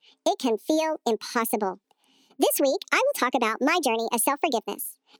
it can feel impossible. This week, I will talk about my journey of self forgiveness,